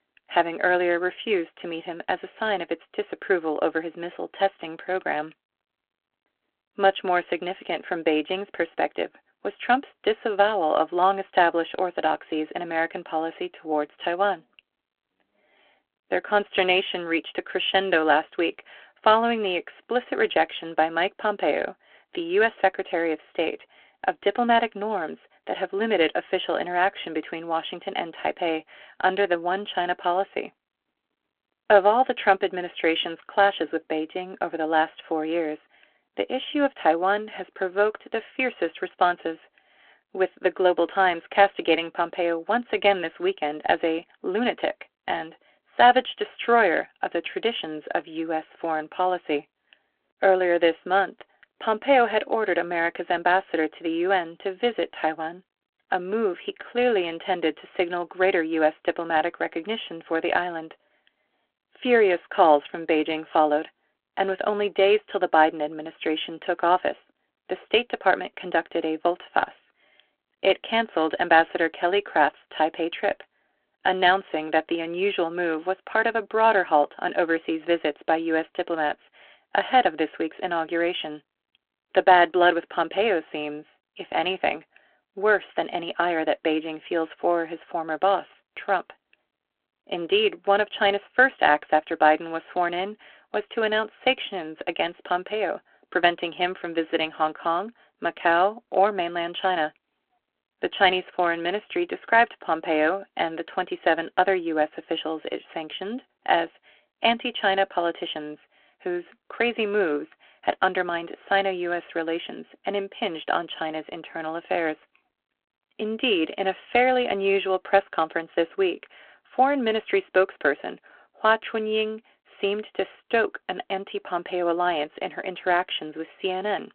having earlier refused to meet him as a sign of its disapproval over his missile testing program. Much more significant from Beijing's perspective was Trump's disavowal of long established orthodoxies in American policy towards Taiwan. Their consternation reached a crescendo last week following the explicit rejection by Mike Pompeo, the U.S. Secretary of State, of diplomatic norms that have limited official interaction between Washington and Taipei under the One China policy. Of all the Trump administration's clashes with Beijing over the last four years, the issue of Taiwan has provoked the fiercest responses, with the Global Times castigating Pompeo once again this weekend as a lunatic and savage destroyer of the traditions of U.S. foreign policy. Earlier this month, Pompeo had ordered America's ambassador to the U.N. to visit Taiwan, a move he clearly intended to signal greater U.S. diplomatic recognition for the island. Furious calls from Beijing followed. And with only days till the Biden administration took office, the State Department conducted a volte-face. It canceled Ambassador Kelly Kraft's Taipei trip, announcing that the unusual move was part of a broader halt on overseas visits by U.S. diplomats ahead of this week's inauguration. The bad blood with Pompeo seems, if anything, worse than any ire that Beijing feels for his former boss, Trump. Indeed, one of China's first acts after Biden was sworn in. Was to announce sanctions against Pompeo, preventing him from visiting Hong Kong, Macau, or mainland China. The Chinese Foreign Ministry described Pompeo and the 27 other U.S. officials it sanctioned as anti China politicians whose crazy moves had undermined Sino U.S. relations and impinged on China's internal affairs. Indeed, in a fairly unusual press conference this week, Foreign Ministry spokesperson Hua Chunying seemed to stoke an anti-Pompeo alliance in her interactions with CNN.